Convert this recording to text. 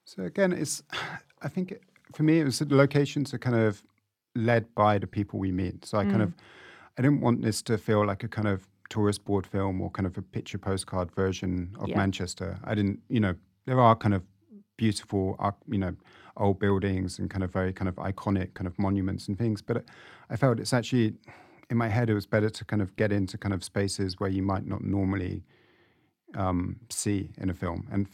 So again, it's I think it, for me it was the locations are kind of led by the people we meet. So I mm. kind of I didn't want this to feel like a kind of tourist board film or kind of a picture postcard version of yeah. Manchester. I didn't, you know, there are kind of beautiful, uh, you know, old buildings and kind of very kind of iconic kind of monuments and things, but I, I felt it's actually in my head it was better to kind of get into kind of spaces where you might not normally um, see in a film and